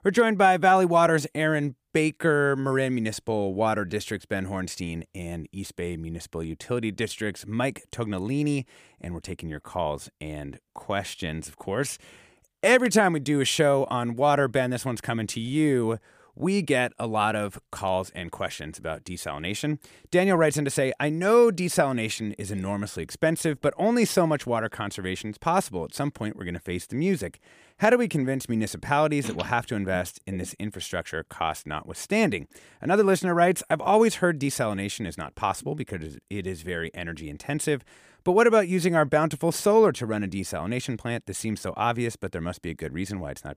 We're joined by Valley Waters, Aaron Baker, Moran Municipal Water Districts, Ben Hornstein, and East Bay Municipal Utility Districts, Mike Tognolini. And we're taking your calls and questions, of course. Every time we do a show on water, Ben, this one's coming to you. We get a lot of calls and questions about desalination. Daniel writes in to say, I know desalination is enormously expensive, but only so much water conservation is possible. At some point, we're going to face the music. How do we convince municipalities that we'll have to invest in this infrastructure, cost notwithstanding? Another listener writes, I've always heard desalination is not possible because it is very energy intensive. But what about using our bountiful solar to run a desalination plant? This seems so obvious, but there must be a good reason why it's not